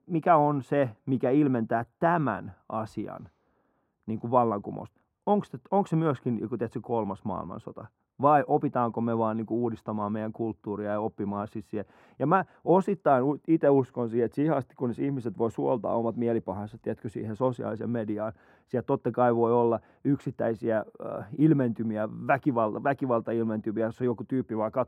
mikä on se, mikä ilmentää tämän asian niin vallankumousta? Onko, onko se myöskin joku kolmas maailmansota? vai opitaanko me vaan niinku uudistamaan meidän kulttuuria ja oppimaan siis siihen. Ja mä osittain itse uskon siihen, että siihen kun ihmiset voi suoltaa omat mielipahansa, tietkö siihen sosiaaliseen mediaan, siellä totta kai voi olla yksittäisiä ilmentymiä, väkivalta, ilmentymiä, jos on joku tyyppi vaan